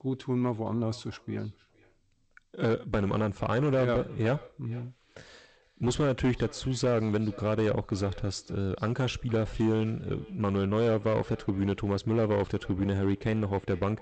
gut tun, mal woanders zu spielen. Äh, bei einem anderen Verein oder? Ja. Bei, ja? Mhm. Muss man natürlich dazu sagen, wenn du gerade ja auch gesagt hast, äh, Ankerspieler fehlen. Äh, Manuel Neuer war auf der Tribüne, Thomas Müller war auf der Tribüne, Harry Kane noch auf der Bank.